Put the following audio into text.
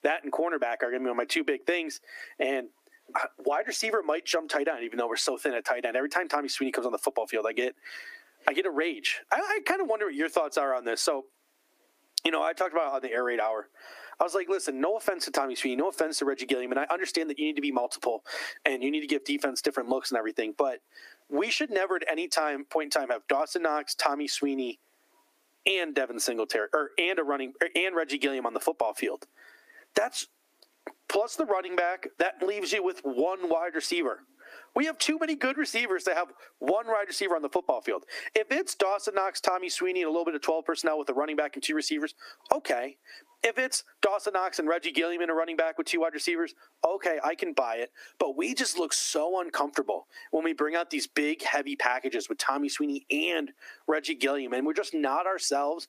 That and cornerback are gonna be my two big things. And wide receiver might jump tight end. Even though we're so thin at tight end, every time Tommy Sweeney comes on the football field, I get, I get a rage. I, I kind of wonder what your thoughts are on this. So. You know, I talked about on the air raid hour. I was like, listen, no offense to Tommy Sweeney, no offense to Reggie Gilliam, and I understand that you need to be multiple and you need to give defense different looks and everything, but we should never at any time point in time have Dawson Knox, Tommy Sweeney, and Devin Singletary or and a running or, and Reggie Gilliam on the football field. That's plus the running back, that leaves you with one wide receiver. We have too many good receivers to have one wide receiver on the football field. If it's Dawson Knox, Tommy Sweeney, and a little bit of twelve personnel with a running back and two receivers, okay. If it's Dawson Knox and Reggie Gilliam and a running back with two wide receivers, okay, I can buy it. But we just look so uncomfortable when we bring out these big, heavy packages with Tommy Sweeney and Reggie Gilliam, and we're just not ourselves.